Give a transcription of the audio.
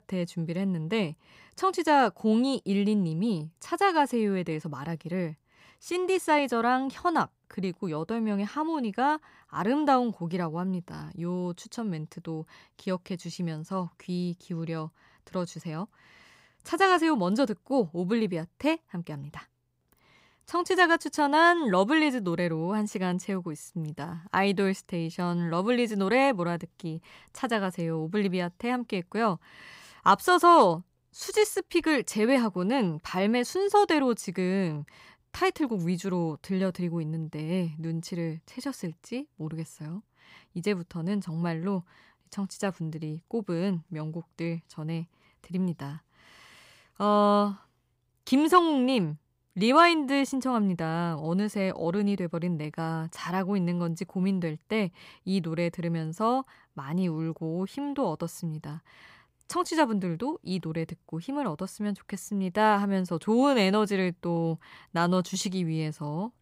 준비를 했는데, 청취자 0212님이 찾아가세요에 대해서 말하기를 신디사이저랑 현악, 그리고 8명의 하모니가 아름다운 곡이라고 합니다. 요 추천 멘트도 기억해 주시면서 귀 기울여 들어주세요. 찾아가세요 먼저 듣고, 오블리비아테 함께 합니다. 청취자가 추천한 러블리즈 노래로 1시간 채우고 있습니다. 아이돌 스테이션 러블리즈 노래 몰아듣기 찾아가세요. 오블리비아테 함께 했고요. 앞서서 수지스픽을 제외하고는 발매 순서대로 지금 타이틀곡 위주로 들려드리고 있는데, 눈치를 채셨을지 모르겠어요. 이제부터는 정말로 청취자분들이 꼽은 명곡들 전해드립니다. 어, 김성웅님, 리와인드 신청합니다. 어느새 어른이 돼버린 내가 잘하고 있는 건지 고민될 때, 이 노래 들으면서 많이 울고 힘도 얻었습니다. 청취자분들도 이 노래 듣고 힘을 얻었으면 좋겠습니다 하면서 좋은 에너지를 또 나눠주시기 위해서